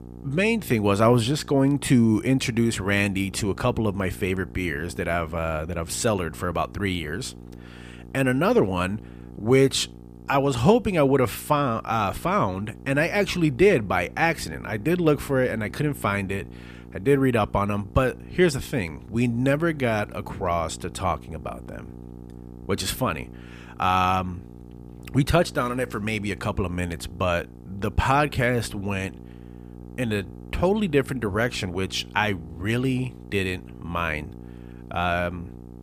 main thing was i was just going to introduce randy to a couple of my favorite beers that i've uh, that i've cellared for about three years and another one which i was hoping i would have found uh, found and i actually did by accident i did look for it and i couldn't find it i did read up on them but here's the thing we never got across to talking about them which is funny um, we touched on it for maybe a couple of minutes but the podcast went in a totally different direction, which I really didn't mind. Um,